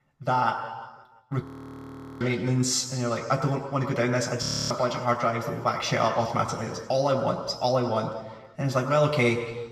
that require maintenance, and you're like, I don't want to go down this. I just want a bunch of hard drives that will back shit up automatically. That's all I want. That's all I want. And it's like, well, okay,